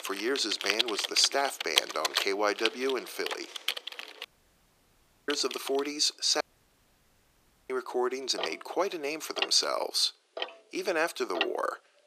For years, his band was the staff band on KYW in Philly. years of the 40s, Savitt's many recordings and made quite a name for themselves. Even after the war,